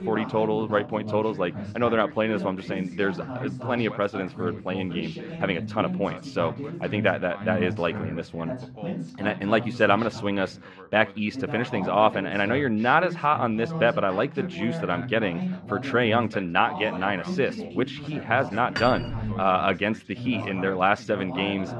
total right point totals like i know they're not playing this one i'm just saying there's plenty of precedence for playing games having a ton of points so i think that that that is likely in this one and, and like you said, I'm going to swing us back east to finish things off. And, and I know you're not as hot on this bet, but I like the juice that I'm getting for Trey Young to not get nine assists, which he has not done uh, against the Heat in their last seven games